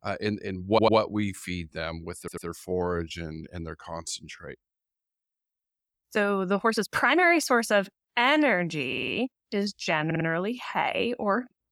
and uh, what we feed them with their forage and, and their concentrate so the horse's primary source of energy is generally hay or